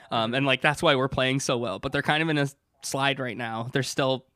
Um and like that's why we're playing so well, but they're kind of in a slide right now. They're still